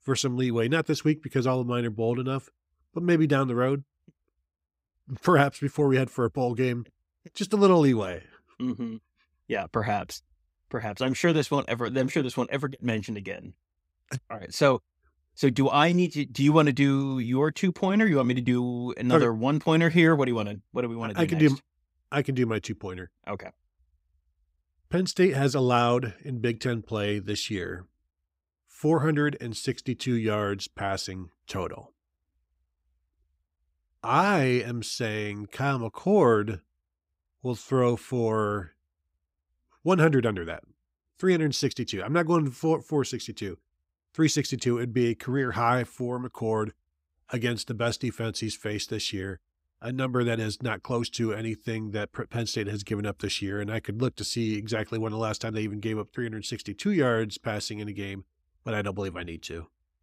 for some leeway. Not this week because all of mine are bold enough, but maybe down the road. Perhaps before we head for a ball game. Just a little leeway. Mm-hmm. Yeah, perhaps. Perhaps. I'm sure this won't ever I'm sure this won't ever get mentioned again. All right. So so do I need to do you want to do your two pointer? You want me to do another one pointer here? What do you want to what do we want to do? I can next? do I can do my two pointer. Okay. Penn State has allowed in Big Ten play this year. Four hundred and sixty-two yards passing total. I am saying Kyle McCord will throw for one hundred under that, three hundred sixty-two. I'm not going for four sixty-two, three sixty-two would be a career high for McCord against the best defense he's faced this year. A number that is not close to anything that Penn State has given up this year. And I could look to see exactly when the last time they even gave up three hundred sixty-two yards passing in a game. But I don't believe I need to